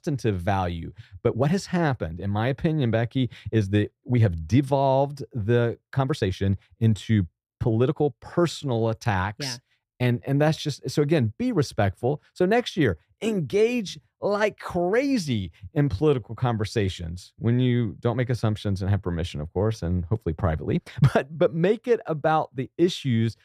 value. But what has happened in my opinion, Becky, is that we have devolved the conversation into political personal attacks. Yeah. And and that's just so again, be respectful. So next year engage like crazy in political conversations when you don't make assumptions and have permission of course and hopefully privately but but make it about the issues